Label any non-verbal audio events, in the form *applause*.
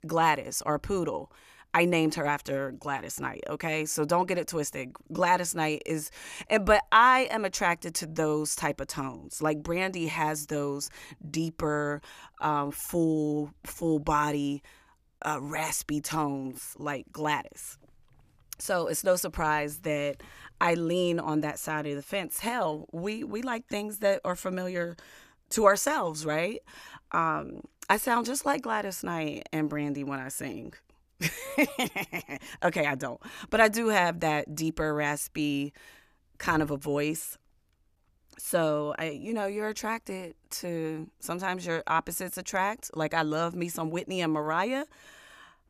Gladys or Poodle i named her after gladys knight okay so don't get it twisted gladys knight is and, but i am attracted to those type of tones like brandy has those deeper um, full full body uh, raspy tones like gladys so it's no surprise that i lean on that side of the fence hell we, we like things that are familiar to ourselves right um, i sound just like gladys knight and brandy when i sing *laughs* okay i don't but i do have that deeper raspy kind of a voice so i you know you're attracted to sometimes your opposites attract like i love me some whitney and mariah